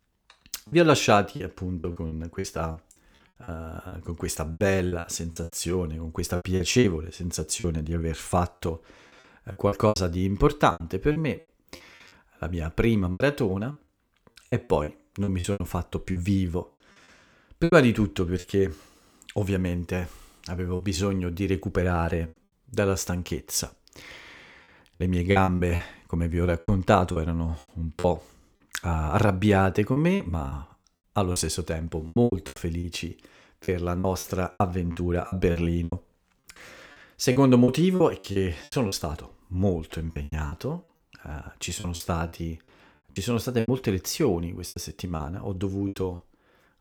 Vi ho lasciati appunto con questa... Uh, con questa bella sensazione, con questa piacevole sensazione di aver fatto uh, qualcosa di importante per me, la mia prima maratona e poi non mi sono fatto più vivo. Prima di tutto perché ovviamente avevo bisogno di recuperare dalla stanchezza. Le mie gambe, come vi ho raccontato, erano un po' uh, arrabbiate con me, ma allo stesso tempo molto felici per la nostra avventura a Berlino. Secondo motivo è che sono stato molto impegnato, eh, ci, sono stati, ci sono state molte lezioni questa settimana, ho dovuto